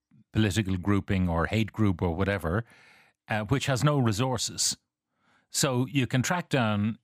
political grouping or hate group or whatever, uh, which has no resources. So you can track down